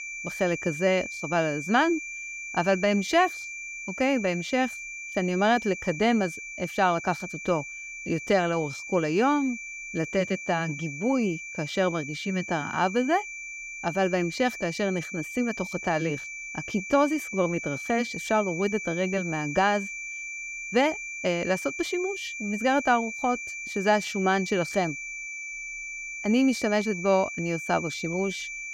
בחלק הזה, חבל על הזמן, אבל בהמשך, אוקיי, בהמשך, כשאני אומרת לקדם, אז אפשר לקחת אותו יותר לאורך כל היום, לתת את הגיבוי כאשר מרגישים את הרעב הזה. אבל בהמשך, כאשר נכנסים לתוך התהליך, הקיטוזיס כבר מתרחש, אפשר להוריד את הרגל מהגז ולעשות אה, בו שימוש במסגרת הארוחות, שזה השומן שלכם. אני משתמשת בו, אני עושה בו שימוש